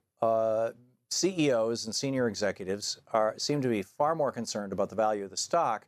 CEOs and senior executives are, seem to be far more concerned about the value of the stock